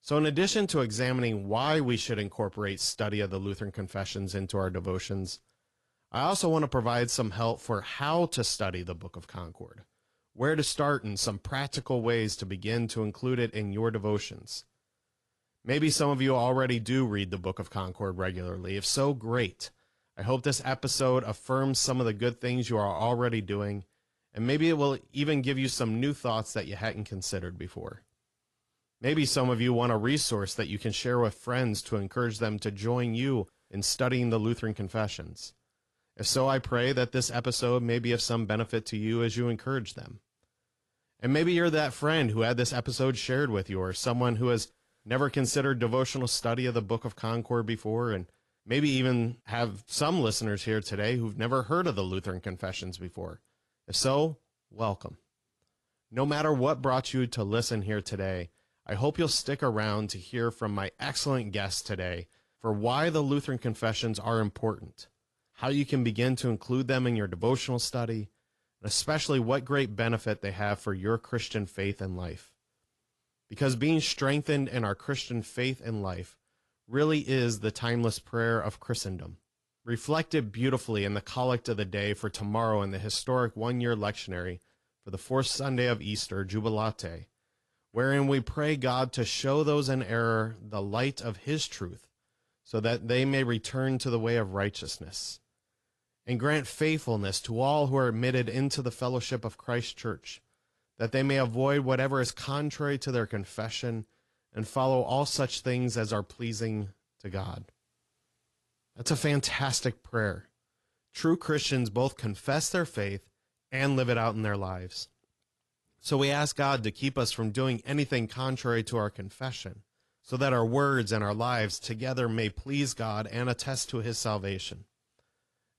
So, in addition to examining why we should incorporate study of the Lutheran Confessions into our devotions, I also want to provide some help for how to study the Book of Concord. Where to start, and some practical ways to begin to include it in your devotions. Maybe some of you already do read the Book of Concord regularly. If so, great. I hope this episode affirms some of the good things you are already doing, and maybe it will even give you some new thoughts that you hadn't considered before. Maybe some of you want a resource that you can share with friends to encourage them to join you in studying the Lutheran Confessions. If so, I pray that this episode may be of some benefit to you as you encourage them. And maybe you're that friend who had this episode shared with you, or someone who has never considered devotional study of the Book of Concord before, and maybe even have some listeners here today who've never heard of the Lutheran Confessions before. If so, welcome. No matter what brought you to listen here today, I hope you'll stick around to hear from my excellent guest today for why the Lutheran Confessions are important, how you can begin to include them in your devotional study especially what great benefit they have for your Christian faith and life. Because being strengthened in our Christian faith and life really is the timeless prayer of Christendom, reflected beautifully in the collect of the day for tomorrow in the historic one-year lectionary for the Fourth Sunday of Easter Jubilate, wherein we pray God to show those in error the light of his truth so that they may return to the way of righteousness. And grant faithfulness to all who are admitted into the fellowship of Christ's church, that they may avoid whatever is contrary to their confession and follow all such things as are pleasing to God. That's a fantastic prayer. True Christians both confess their faith and live it out in their lives. So we ask God to keep us from doing anything contrary to our confession, so that our words and our lives together may please God and attest to his salvation.